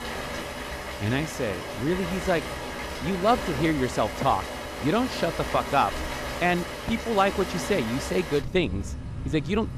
and i said really he's like you love to hear yourself talk you don't shut the fuck up and people like what you say you say good things he's like you don't